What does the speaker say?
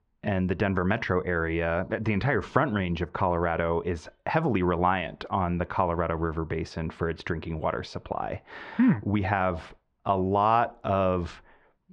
and the Denver metro area, the entire front range of Colorado is heavily reliant on the Colorado River basin for its drinking water supply. Hmm. We have a lot of